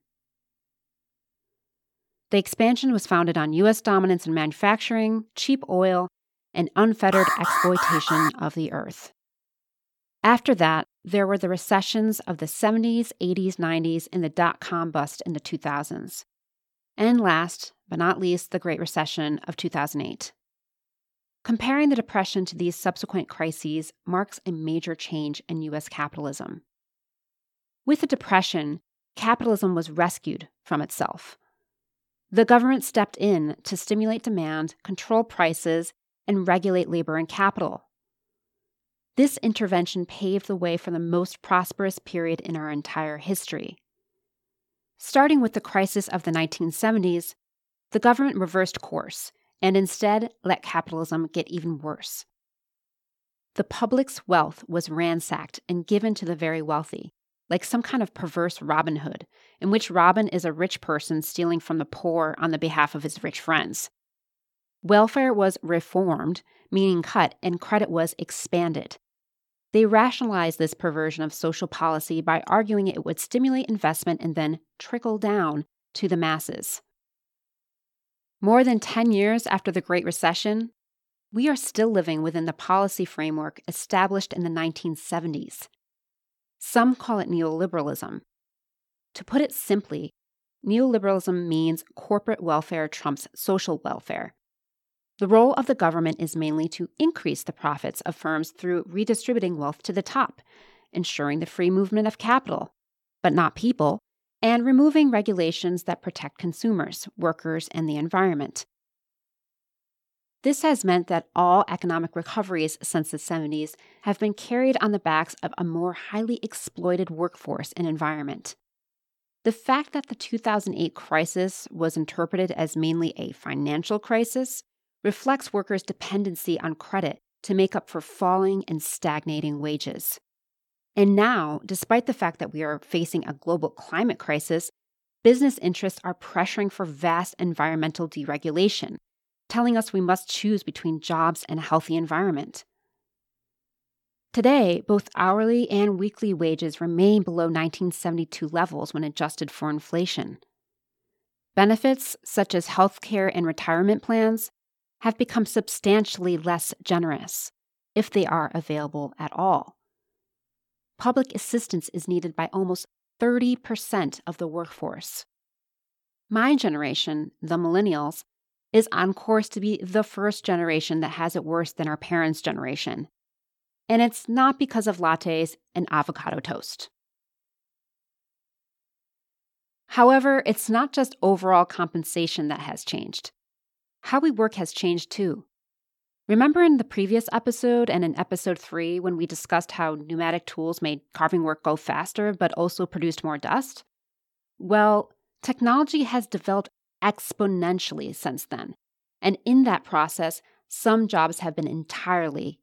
The expansion was founded on U.S. dominance in manufacturing, cheap oil, and unfettered exploitation of the earth. After that, there were the recessions of the 70s, 80s, 90s, and the dot com bust in the 2000s. And last but not least, the Great Recession of 2008. Comparing the Depression to these subsequent crises marks a major change in US capitalism. With the Depression, capitalism was rescued from itself. The government stepped in to stimulate demand, control prices, and regulate labor and capital. This intervention paved the way for the most prosperous period in our entire history. Starting with the crisis of the 1970s, the government reversed course and instead let capitalism get even worse. The public's wealth was ransacked and given to the very wealthy, like some kind of perverse Robin Hood in which Robin is a rich person stealing from the poor on the behalf of his rich friends. Welfare was reformed, meaning cut and credit was expanded. They rationalize this perversion of social policy by arguing it would stimulate investment and then trickle down to the masses. More than 10 years after the Great Recession, we are still living within the policy framework established in the 1970s. Some call it neoliberalism. To put it simply, neoliberalism means corporate welfare trumps social welfare. The role of the government is mainly to increase the profits of firms through redistributing wealth to the top, ensuring the free movement of capital, but not people, and removing regulations that protect consumers, workers, and the environment. This has meant that all economic recoveries since the 70s have been carried on the backs of a more highly exploited workforce and environment. The fact that the 2008 crisis was interpreted as mainly a financial crisis. Reflects workers' dependency on credit to make up for falling and stagnating wages. And now, despite the fact that we are facing a global climate crisis, business interests are pressuring for vast environmental deregulation, telling us we must choose between jobs and a healthy environment. Today, both hourly and weekly wages remain below 1972 levels when adjusted for inflation. Benefits such as health care and retirement plans. Have become substantially less generous, if they are available at all. Public assistance is needed by almost 30% of the workforce. My generation, the millennials, is on course to be the first generation that has it worse than our parents' generation. And it's not because of lattes and avocado toast. However, it's not just overall compensation that has changed. How we work has changed too. Remember in the previous episode and in episode three when we discussed how pneumatic tools made carving work go faster but also produced more dust? Well, technology has developed exponentially since then, and in that process, some jobs have been entirely